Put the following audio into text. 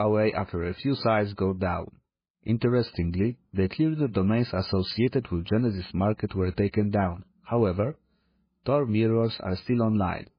away after a few sites go down. Interestingly, the clearing of domains associated with Genesis Market were taken down. However, Tor mirrors are still online,